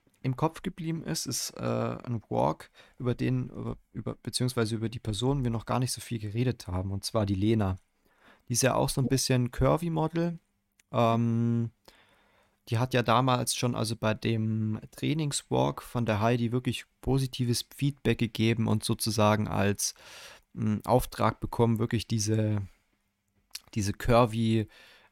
im Kopf geblieben ist, ist äh, ein Walk über den, über, über beziehungsweise über die Person, die wir noch gar nicht so viel geredet haben. Und zwar die Lena, die ist ja auch so ein bisschen Curvy Model. Ähm, die hat ja damals schon also bei dem Trainingswalk von der Heidi wirklich positives Feedback gegeben und sozusagen als ähm, Auftrag bekommen, wirklich diese, diese Curvy,